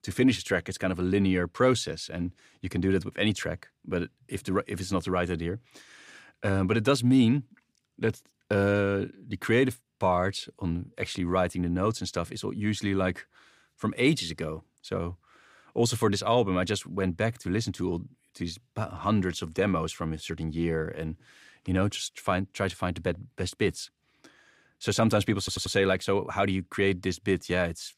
to finish a track it's kind of a linear process, and you can do that with any track, but if the if it's not the right idea, uh, but it does mean that uh, the creative. Part on actually writing the notes and stuff is usually like from ages ago. So, also for this album, I just went back to listen to all these hundreds of demos from a certain year, and you know, just find try to find the best bits. So sometimes people say like, "So, how do you create this bit?" Yeah, it's